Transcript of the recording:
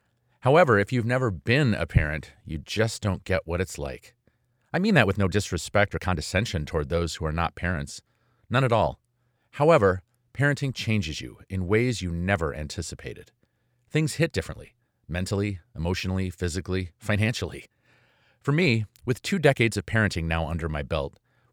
However, if you've never been a parent, you just don't get what it's like. I mean that with no disrespect or condescension toward those who are not parents, none at all. However, parenting changes you in ways you never anticipated. Things hit differently mentally, emotionally, physically, financially. For me, with two decades of parenting now under my belt,